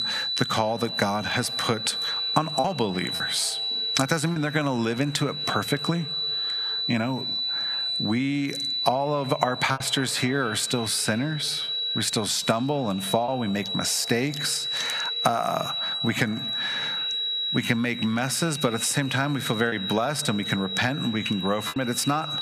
the call that god has put on all believers that doesn't mean they're going to live into it perfectly you know we all of our pastors here are still sinners we still stumble and fall we make mistakes uh, we, can, we can make messes but at the same time we feel very blessed and we can repent and we can grow from it it's not